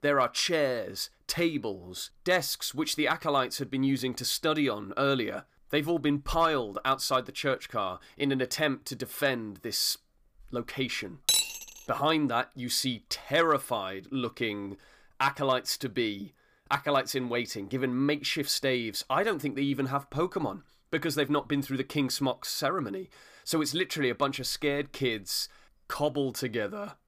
there are chairs, tables, desks which the acolytes had been using to study on earlier. They've all been piled outside the church car in an attempt to defend this location. Behind that, you see terrified-looking acolytes to be, acolytes in waiting, given makeshift staves. I don't think they even have Pokemon because they've not been through the king smock ceremony. So it's literally a bunch of scared kids cobbled together